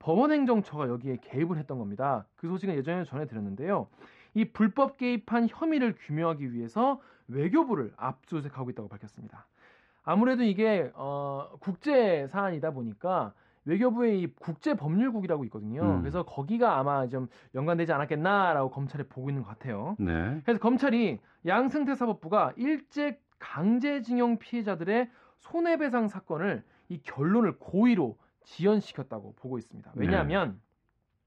법원행정처가 여기에 개입을 했던 겁니다. 그 소식은 예전에도 전해드렸는데요. 이 불법 개입한 혐의를 규명하기 위해서 외교부를 압수수색하고 있다고 밝혔습니다. 아무래도 이게, 어, 국제 사안이다 보니까 외교부의 이 국제 법률국이라고 있거든요. 음. 그래서 거기가 아마 좀 연관되지 않았겠나라고 검찰이 보고 있는 것 같아요. 네. 그래서 검찰이 양승태 사법부가 일제 강제징용 피해자들의 손해배상 사건을 이 결론을 고의로 지연시켰다고 보고 있습니다. 왜냐하면 네.